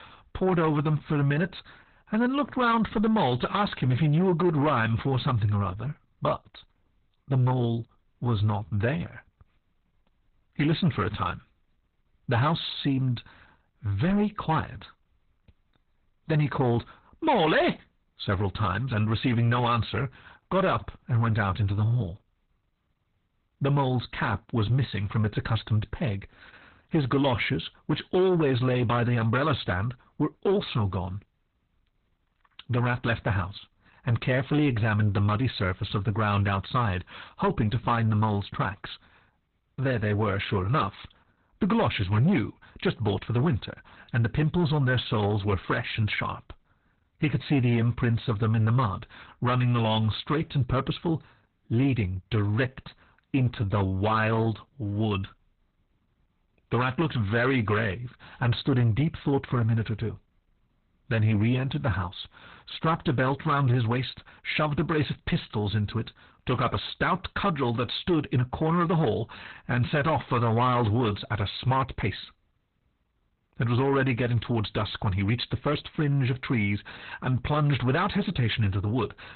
pored over them for a minute. And then looked round for the mole to ask him if he knew a good rhyme for something or other, but the mole was not there. He listened for a time; the house seemed very quiet. Then he called "Mole" eh? several times and, receiving no answer, got up and went out into the hall. The mole's cap was missing from its accustomed peg; his goloshes, which always lay by the umbrella stand, were also gone. The rat left the house and carefully examined the muddy surface of the ground outside, hoping to find the mole's tracks. There they were, sure enough. The galoshes were new, just bought for the winter, and the pimples on their soles were fresh and sharp. He could see the imprints of them in the mud, running along straight and purposeful, leading direct into the wild wood. The rat looked very grave and stood in deep thought for a minute or two. Then he re-entered the house, strapped a belt round his waist, shoved a brace of pistols into it, took up a stout cudgel that stood in a corner of the hall, and set off for the wild woods at a smart pace. It was already getting towards dusk when he reached the first fringe of trees and plunged without hesitation into the wood,